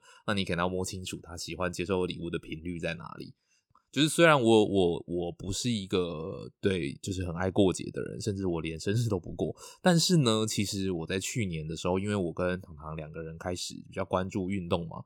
，那你可能要摸清楚他喜欢接受礼物的频率在哪里。就是虽然我我我不是一个对就是很爱过节的人，甚至我连生日都不过，但是呢，其实我在去年的时候，因为我跟唐唐两个人开始比较关注运动嘛